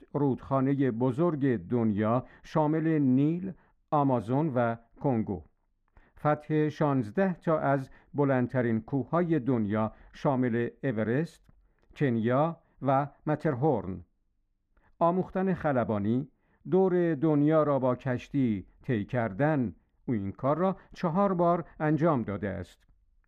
رودخانه بزرگ دنیا شامل نیل، آمازون و کنگو. فتح شانزده تا از بلندترین کوههای دنیا شامل اورست، کنیا و مترهورن. آموختن خلبانی دور دنیا را با کشتی طی کردن او این کار را چهار بار انجام داده است